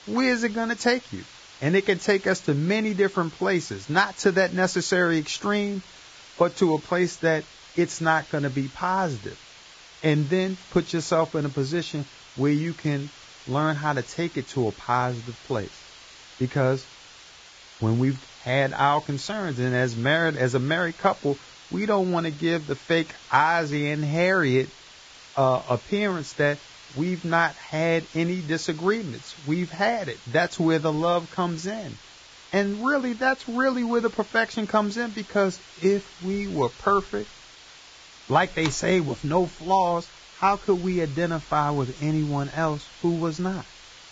Where is it going to take you? And it can take us to many different places, not to that necessary extreme, but to a place that it's not going to be positive. And then put yourself in a position where you can learn how to take it to a positive place because. When we've had our concerns, and as married as a married couple, we don't want to give the fake Ozzy and Harriet uh, appearance that we've not had any disagreements. We've had it. That's where the love comes in, and really, that's really where the perfection comes in. Because if we were perfect, like they say, with no flaws, how could we identify with anyone else who was not?